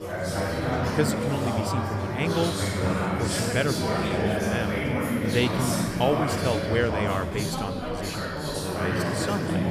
because it can only be seen from one angle, or seen better from one angle for them, they can always tell where they are based on the position of the polarized sunlight.